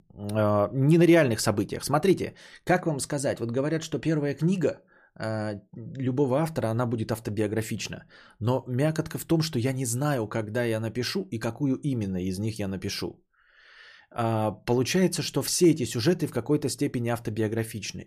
Не на реальных событиях. Смотрите, как вам сказать? Вот говорят, что первая книга любого автора, она будет автобиографична. Но мякотка в том, что я не знаю, когда я напишу и какую именно из них я напишу. Получается, что все эти сюжеты в какой-то степени автобиографичны.